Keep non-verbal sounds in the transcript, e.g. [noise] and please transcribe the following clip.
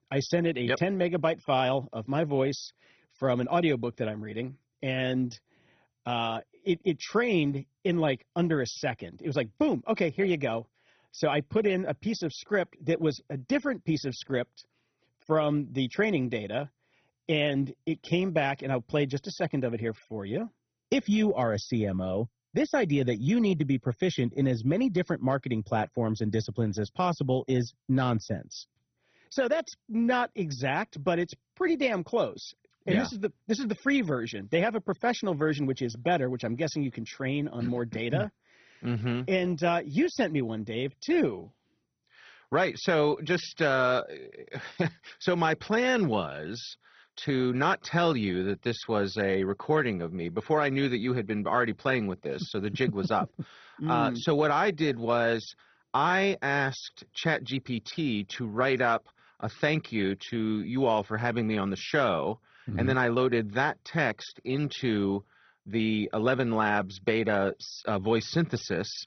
I sent it a yep. 10 megabyte file of my voice from an audiobook that I'm reading, and uh it, it trained in like under a second. It was like, boom, okay, here you go." So I put in a piece of script that was a different piece of script from the training data and it came back and I'll play just a second of it here for you. If you are a CMO, this idea that you need to be proficient in as many different marketing platforms and disciplines as possible is nonsense. So that's not exact but it's pretty damn close. And yeah. this is the this is the free version. They have a professional version which is better, which I'm guessing you can train on more data. [laughs] Mm-hmm. And uh, you sent me one, Dave, too. Right. So, just uh, [laughs] so my plan was to not tell you that this was a recording of me before I knew that you had been already playing with this. So the jig was up. [laughs] mm. uh, so what I did was I asked ChatGPT to write up a thank you to you all for having me on the show, mm. and then I loaded that text into. The 11 Labs Beta uh, voice synthesis,